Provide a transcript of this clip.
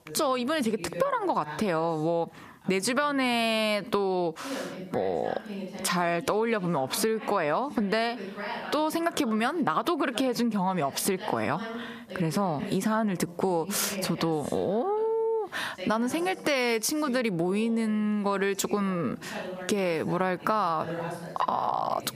이번에 되게 특별한 것 같아요. 뭐, 내 주변에 또, 뭐, 잘 떠올려보면 없을 거예요. 근데 또 생각해보면 나도 그렇게 해준 경험이 없을 거예요. 그래서 이 사안을 듣고 저도, 어 나는 생일 때 친구들이 모이는 거를 조금, 이렇게, 뭐랄까, 아~ 어,